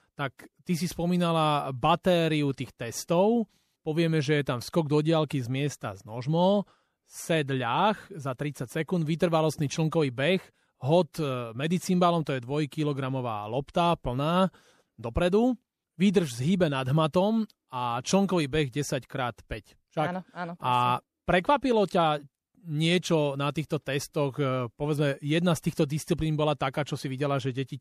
tak ty si spomínala batériu tých testov, povieme, že je tam skok do diálky z miesta s nožmo, sed ľah za 30 sekúnd, vytrvalostný člnkový beh, hod medicímbalom, to je dvojkilogramová lopta plná dopredu, výdrž z hýbe nad hmatom a člnkový beh 10x5. Čak. Áno, áno, a prekvapilo ťa niečo na týchto testoch, povedzme, jedna z týchto disciplín bola taká, čo si videla, že deti